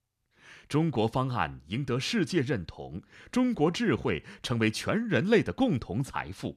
，中国方案赢得世界认同，中国智慧成为全人类的共同财富